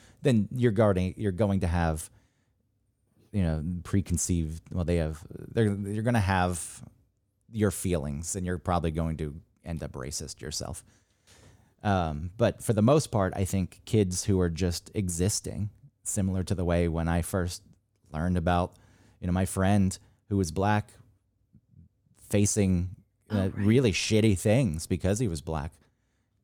then you're guarding you're going to have you know, preconceived well they have they're you're going to have your feelings and you're probably going to end up racist yourself. Um, but for the most part I think kids who are just existing similar to the way when I first learned about you know, my friend who was black facing Oh, right. really shitty things because he was black